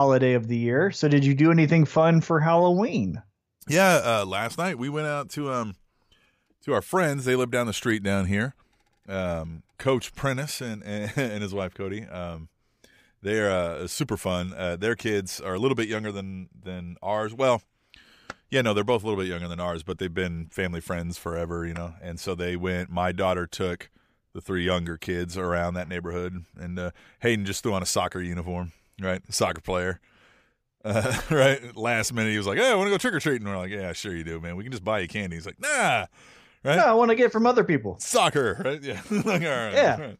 of the year. So, did you do anything fun for Halloween? Yeah, uh, last night we went out to um to our friends. They live down the street down here. Um, Coach Prentice and and his wife Cody. Um, They're uh, super fun. Uh, their kids are a little bit younger than than ours. Well. Yeah, no, they're both a little bit younger than ours, but they've been family friends forever, you know? And so they went, my daughter took the three younger kids around that neighborhood and uh, Hayden just threw on a soccer uniform, right? Soccer player, uh, right? Last minute he was like, hey, I want to go trick or treating. We're like, yeah, sure you do, man. We can just buy you candy. He's like, nah, right? No, I want to get from other people. Soccer, right? Yeah. yeah, right, right, yeah.